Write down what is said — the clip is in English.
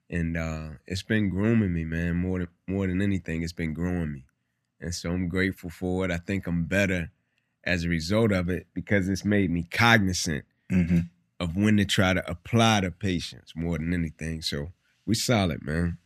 And uh, it's been grooming me, man. More than, more than anything, it's been growing me, and so I'm grateful for it. I think I'm better as a result of it because it's made me cognizant mm-hmm. of when to try to apply the patience more than anything. So we solid, man.